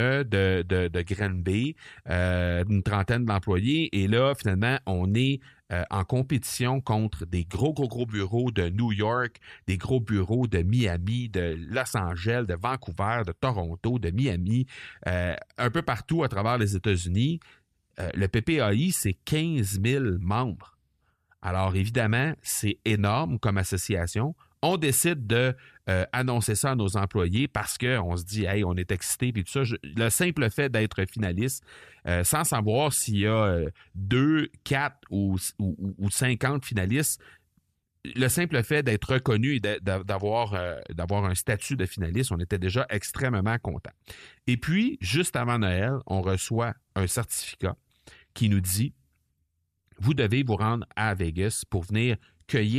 de, de, de Gran B, euh, une trentaine d'employés. Et là, finalement, on est euh, en compétition contre des gros, gros, gros bureaux de New York, des gros bureaux de Miami, de Los Angeles, de Vancouver, de Toronto, de Miami, euh, un peu partout à travers les États-Unis. Euh, le PPI c'est 15 000 membres. Alors, évidemment, c'est énorme comme association. On décide de euh, annoncer ça à nos employés parce que on se dit, hey, on est excité, puis tout ça. Je, le simple fait d'être finaliste, euh, sans savoir s'il y a euh, deux, quatre ou ou cinquante ou finalistes, le simple fait d'être reconnu et de, de, d'avoir euh, d'avoir un statut de finaliste, on était déjà extrêmement content. Et puis, juste avant Noël, on reçoit un certificat qui nous dit, vous devez vous rendre à Vegas pour venir